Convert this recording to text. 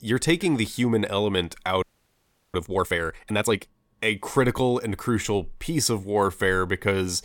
you're taking the human element out of warfare and that's like a critical and crucial piece of warfare because